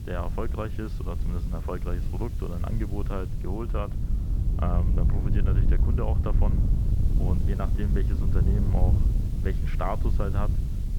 der erfolgreich ist oder zumindest ein erfolgreiches Produkt oder ein Angebot halt geholt hat. Dann profitiert natürlich der Kunde auch davon. Und je nachdem, welches Unternehmen auch welchen Status halt hat,